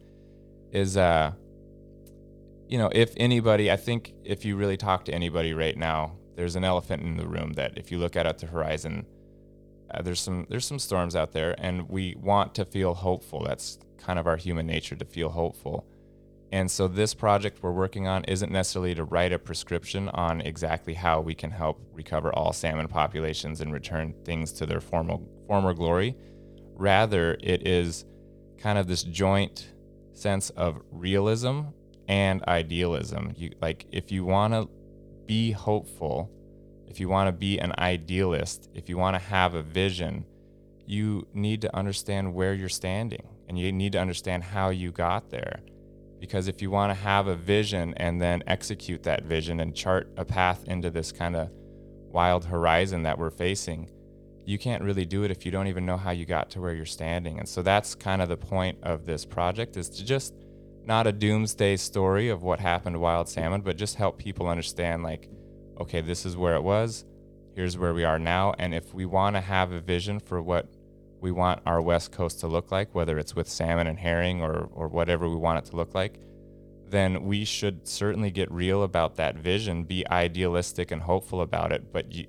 is uh you know, if anybody, I think if you really talk to anybody right now, there's an elephant in the room that, if you look out at, at the horizon, uh, there's, some, there's some storms out there, and we want to feel hopeful. That's kind of our human nature to feel hopeful. And so, this project we're working on isn't necessarily to write a prescription on exactly how we can help recover all salmon populations and return things to their formal former glory. Rather, it is kind of this joint sense of realism. And idealism. You like if you wanna be hopeful, if you wanna be an idealist, if you wanna have a vision, you need to understand where you're standing and you need to understand how you got there. Because if you wanna have a vision and then execute that vision and chart a path into this kind of wild horizon that we're facing, you can't really do it if you don't even know how you got to where you're standing. And so that's kind of the point of this project is to just not a doomsday story of what happened to wild salmon, but just help people understand like, okay, this is where it was. Here's where we are now. And if we want to have a vision for what we want our West Coast to look like, whether it's with salmon and herring or, or whatever we want it to look like, then we should certainly get real about that vision, be idealistic and hopeful about it. But y-